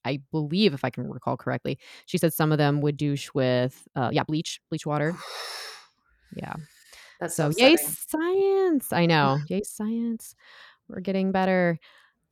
I believe, if I can recall correctly, she said some of them would douche with, uh, yeah, bleach, bleach water. Yeah, that's so. so yay, scary. science! I know. Yeah. Yay, science! We're getting better.